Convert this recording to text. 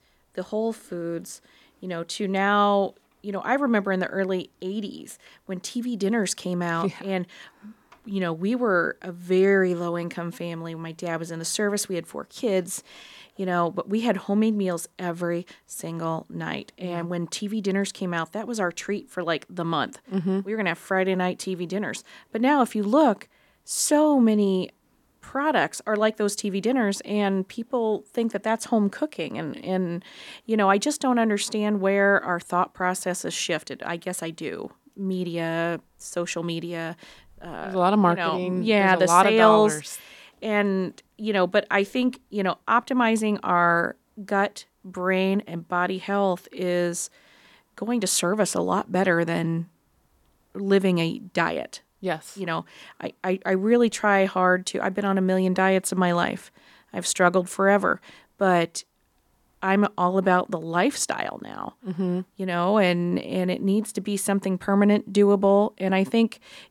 the whole foods you know to now you know i remember in the early 80s when tv dinners came out yeah. and you know we were a very low income family my dad was in the service we had four kids you know, but we had homemade meals every single night. And yeah. when TV dinners came out, that was our treat for like the month. Mm-hmm. We were going to have Friday night TV dinners. But now, if you look, so many products are like those TV dinners, and people think that that's home cooking. And, and you know, I just don't understand where our thought process has shifted. I guess I do. Media, social media, uh, There's a lot of marketing, you know, yeah, the a lot sales. of sales. And, you know, but I think, you know, optimizing our gut, brain, and body health is going to serve us a lot better than living a diet. Yes. You know, I, I, I really try hard to, I've been on a million diets in my life. I've struggled forever, but I'm all about the lifestyle now, mm-hmm. you know, and, and it needs to be something permanent, doable. And I think,